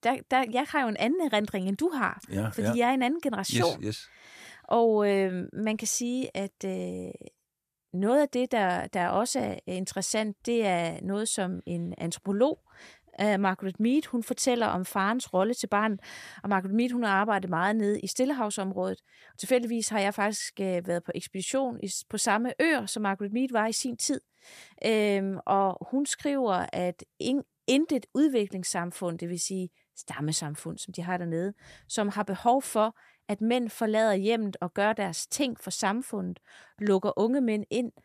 jeg har jo en anden erindring, end du har, ja, fordi ja. jeg er en anden generation. Yes, yes. Og øh, man kan sige, at øh, noget af det, der, der er også er interessant, det er noget som en antropolog, Margaret Mead, hun fortæller om farens rolle til barn. Og Margaret Mead har arbejdet meget nede i Stillehavsområdet. Og tilfældigvis har jeg faktisk været på ekspedition på samme øer, som Margaret Mead var i sin tid. Øhm, og hun skriver, at intet udviklingssamfund, det vil sige stammesamfund, som de har dernede, som har behov for, at mænd forlader hjemmet og gør deres ting for samfundet, lukker unge mænd ind